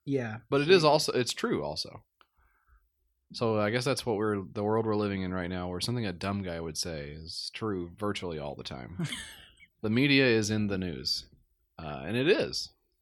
Yeah, but see. it is also it's true also. So I guess that's what we're the world we're living in right now. Where something a dumb guy would say is true virtually all the time. the media is in the news, uh, and it is